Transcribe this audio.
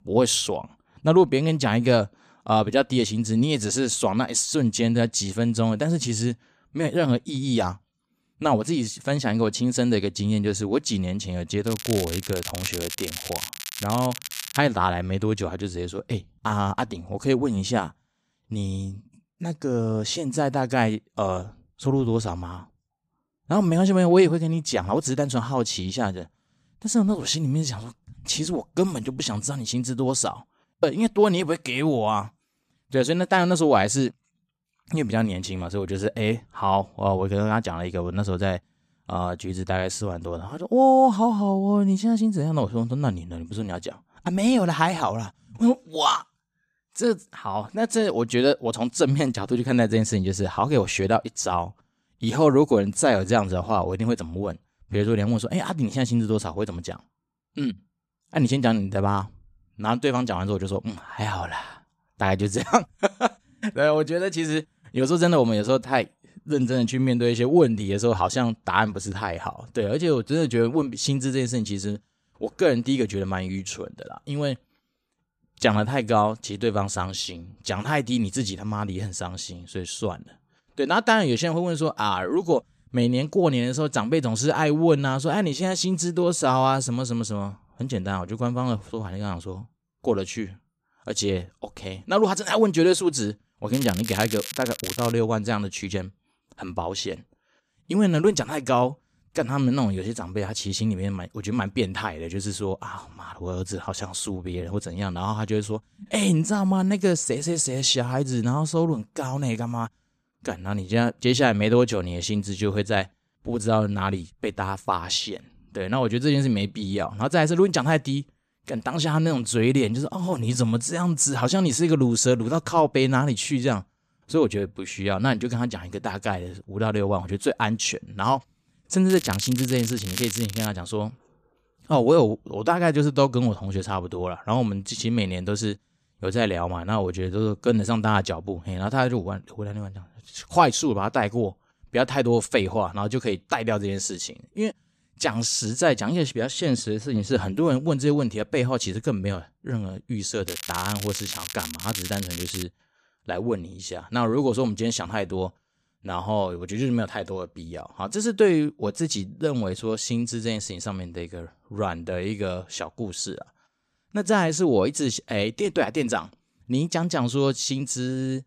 不会爽。那如果别人跟你讲一个啊、呃、比较低的薪资，你也只是爽那一瞬间的几分钟，但是其实没有任何意义啊。那我自己分享一个我亲身的一个经验，就是我几年前有接到过我一个同学的电话，然后。他拿来没多久，他就直接说：“哎、欸，啊，阿顶，我可以问一下你那个现在大概呃收入多少吗？”然后没关系，没有，我也会跟你讲啊，我只是单纯好奇一下子。但是那我心里面想说，其实我根本就不想知道你薪资多少，呃、欸，因为多你也不会给我啊。对，所以那当然那时候我还是因为比较年轻嘛，所以我就是，哎、欸，好，我、呃、我跟他讲了一个，我那时候在啊、呃、橘子大概四万多的。然後他说：“哦，好好哦，你现在薪资怎样？那我说：“那那你呢？你不是你要讲。”啊，没有了，还好啦。我说哇，这好，那这我觉得我从正面角度去看待这件事情，就是好，给我学到一招。以后如果人再有这样子的话，我一定会怎么问。比如说，连问说：“哎、欸，阿炳，你现在薪资多少？”我会怎么讲？嗯，那、啊、你先讲你的吧。然后对方讲完之后，我就说：“嗯，还好啦，大概就这样。”对，我觉得其实有时候真的，我们有时候太认真的去面对一些问题的时候，好像答案不是太好。对，而且我真的觉得问薪资这件事情，其实。我个人第一个觉得蛮愚蠢的啦，因为讲的太高，其实对方伤心；讲得太低，你自己他妈的也很伤心，所以算了。对，那当然有些人会问说啊，如果每年过年的时候，长辈总是爱问啊，说哎、啊，你现在薪资多少啊？什么什么什么？很简单，我就官方的说法，你讲说过得去，而且 OK。那如果他真的爱问绝对数值，我跟你讲，你给他一个大概五到六万这样的区间，很保险，因为呢，论讲太高。跟他们那种有些长辈，他其实心里面蛮，我觉得蛮变态的，就是说啊妈的，我儿子好像输别人或怎样，然后他就会说，哎、欸，你知道吗？那个谁谁谁的小孩子，然后收入很高那干嘛？干，那、啊、你这样，接下来没多久，你的薪资就会在不知道哪里被大家发现。对，那我觉得这件事没必要。然后再来是，如果你讲太低，敢当下他那种嘴脸就是哦，你怎么这样子？好像你是一个卤蛇，卤到靠背哪里去这样？所以我觉得不需要。那你就跟他讲一个大概的五到六万，我觉得最安全。然后。甚至在讲薪资这件事情，你可以之前跟他讲说：“哦，我有，我大概就是都跟我同学差不多了。”然后我们其实每年都是有在聊嘛，那我觉得都是跟得上大家的脚步。嘿，然后他就五回来万六讲。快速把他带过，不要太多废话，然后就可以带掉这件事情。因为讲实在，讲一些比较现实的事情，是很多人问这些问题的背后，其实更没有任何预设的答案，或是想要干嘛，他只是单纯就是来问你一下。那如果说我们今天想太多。然后我觉得就是没有太多的必要，好，这是对于我自己认为说薪资这件事情上面的一个软的一个小故事啊。那再还是我一直哎店对啊店长，你讲讲说薪资